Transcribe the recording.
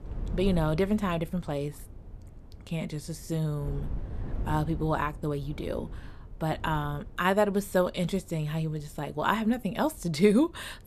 But you know, different time, different place. Can't just assume uh people will act the way you do. But um I thought it was so interesting how he was just like, well, I have nothing else to do,